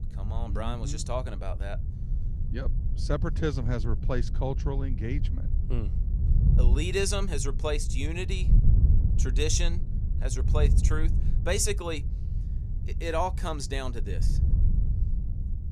come on brian mm-hmm. was just talking about that yep separatism has replaced cultural engagement hmm. elitism has replaced unity tradition has replaced truth. Basically, it all comes down to this.